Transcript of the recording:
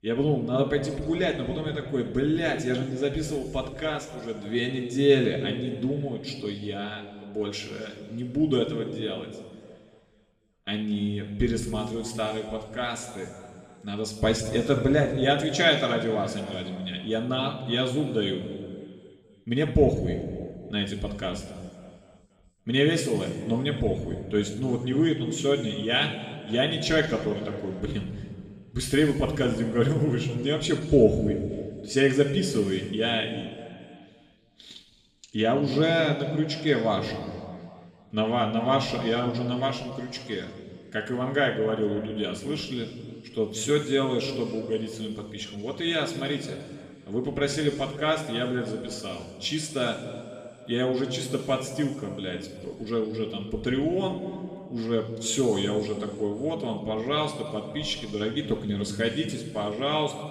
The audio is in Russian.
я подумал, надо пойти погулять, но потом я такой, блядь, я же не записывал подкаст уже две недели. Они думают, что я больше не буду этого делать. Они пересматривают старые подкасты. Надо спасти. Это, блядь, я отвечаю это ради вас, а не ради меня. Я, на... я зуб даю. Мне похуй на эти подкасты. Мне весело, но мне похуй. То есть, ну вот не выйдет он сегодня. Я, я не человек, который такой, блин, Быстрее бы подкаст, с Дим говорил, вышел. мне вообще похуй. То есть я их записываю. Я и. Я уже на крючке вашем. На, на ваш, я уже на вашем крючке. Как Ивангай говорил у Дудя. Слышали, что все делаешь, чтобы угодить своим подписчикам. Вот и я, смотрите, вы попросили подкаст, я, блядь, записал. Чисто. Я уже чисто подстилка, блядь. Уже, уже там Patreon. Уже все, я уже такой Вот вам, пожалуйста, подписчики дорогие Только не расходитесь, пожалуйста